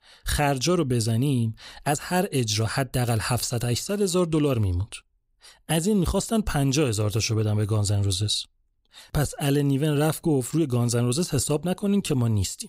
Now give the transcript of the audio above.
خرجا رو بزنیم از هر اجرا حداقل 700 800 هزار دلار میموند. از این میخواستن 50 هزار تاشو بدم به گانزن روزس. پس ال نیون رفت گفت روی گانزن روزس حساب نکنین که ما